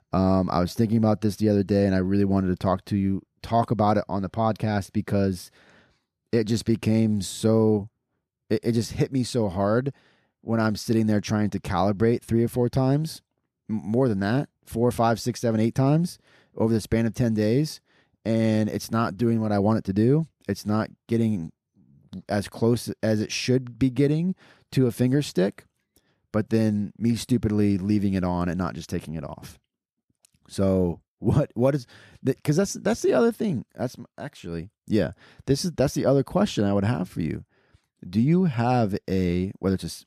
um, i was thinking about this the other day and i really wanted to talk to you talk about it on the podcast because it just became so it, it just hit me so hard when i'm sitting there trying to calibrate three or four times more than that four five six seven eight times over the span of ten days and it's not doing what i want it to do it's not getting as close as it should be getting to a finger stick, but then me stupidly leaving it on and not just taking it off. So what? What is? Because that's that's the other thing. That's actually yeah. This is that's the other question I would have for you. Do you have a whether it's